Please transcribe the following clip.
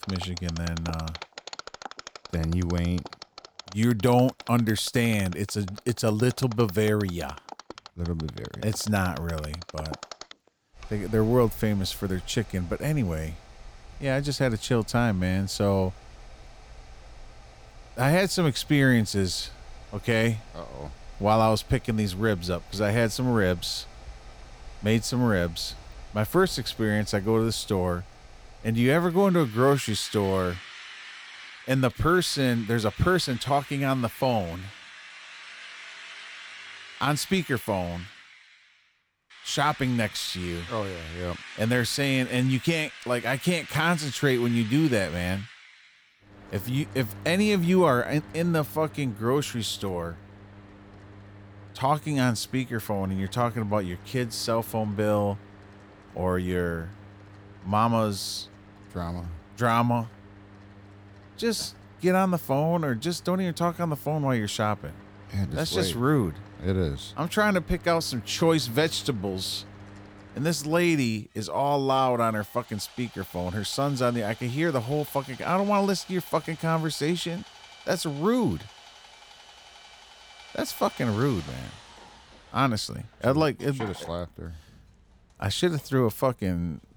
Michigan, then uh, then you ain't. You don't understand. It's a it's a little Bavaria. Little Bavaria. It's not really, but they they're world famous for their chicken, but anyway. Yeah, I just had a chill time, man. So I had some experiences, okay? Uh-oh. While I was picking these ribs up cuz I had some ribs, made some ribs. My first experience, I go to the store, and do you ever go into a grocery store? and the person there's a person talking on the phone on speakerphone shopping next to you oh yeah yeah and they're saying and you can't like I can't concentrate when you do that man if you if any of you are in, in the fucking grocery store talking on speakerphone and you're talking about your kid's cell phone bill or your mama's drama drama just get on the phone, or just don't even talk on the phone while you're shopping. That's late. just rude. It is. I'm trying to pick out some choice vegetables, and this lady is all loud on her fucking speakerphone. Her son's on the. I can hear the whole fucking. I don't want to listen to your fucking conversation. That's rude. That's fucking rude, man. Honestly, should've, I'd like should have slapped her. I, I should have threw a fucking.